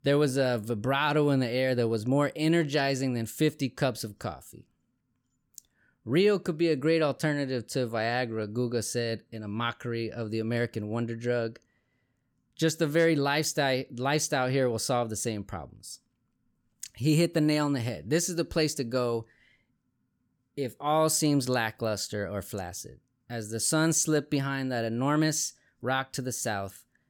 There was a vibrato in the air that was more energizing than 50 cups of coffee. Rio could be a great alternative to Viagra, Guga said in a mockery of the American wonder drug just the very lifestyle lifestyle here will solve the same problems. He hit the nail on the head. This is the place to go if all seems lackluster or flaccid. As the sun slipped behind that enormous rock to the south